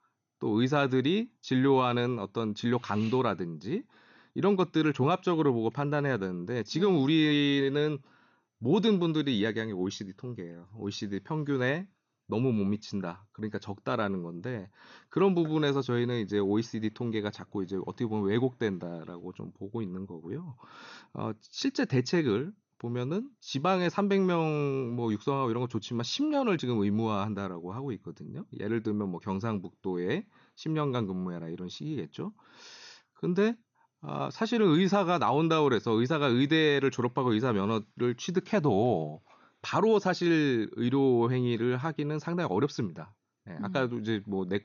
또 의사들이 진료하는 어떤 진료 강도라든지 이런 것들을 종합적으로 보고 판단해야 되는데 지금 우리는 모든 분들이 이야기한 게 OECD 통계예요. OECD 평균의 너무 못 미친다. 그러니까 적다라는 건데, 그런 부분에서 저희는 이제 OECD 통계가 자꾸 이제 어떻게 보면 왜곡된다라고 좀 보고 있는 거고요. 어, 실제 대책을 보면은 지방에 300명 뭐 육성하고 이런 거 좋지만 10년을 지금 의무화한다라고 하고 있거든요. 예를 들면 뭐 경상북도에 10년간 근무해라 이런 식이겠죠 근데, 어, 사실은 의사가 나온다고 그래서 의사가 의대를 졸업하고 의사 면허를 취득해도 바로 사실 의료 행위를 하기는 상당히 어렵습니다. 네, 음. 아까도 이제 뭐